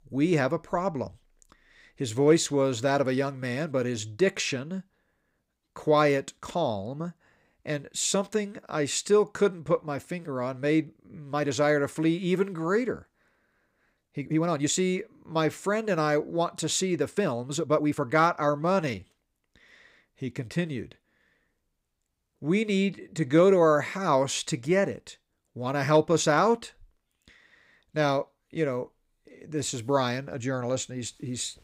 We have a problem." His voice was that of a young man, but his diction. Quiet, calm, and something I still couldn't put my finger on made my desire to flee even greater. He, he went on, You see, my friend and I want to see the films, but we forgot our money. He continued, We need to go to our house to get it. Want to help us out? Now, you know. This is Brian, a journalist and he's, he's,